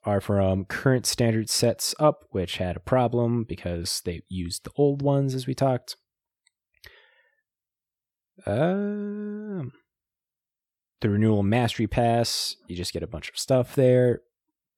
are from current standard sets up, which had a problem because they used the old ones, as we talked. Uh, the renewal mastery pass—you just get a bunch of stuff there.